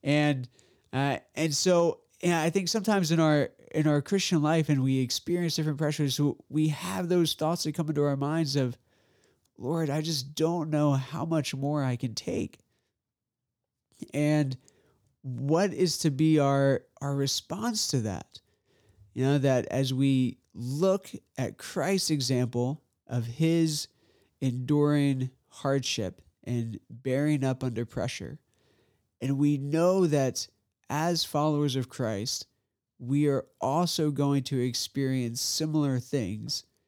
and uh, and so and I think sometimes in our in our Christian life, and we experience different pressures, so we have those thoughts that come into our minds of, Lord, I just don't know how much more I can take. And what is to be our, our response to that? You know, that as we look at Christ's example of his enduring hardship and bearing up under pressure, and we know that as followers of Christ, we are also going to experience similar things